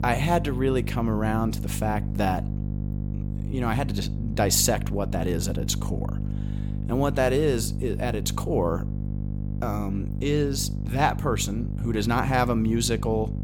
I had to really come around to the fact that, you know, I had to just dissect what that is at its core. And what that is, at its core, um, is that person who does not have a musical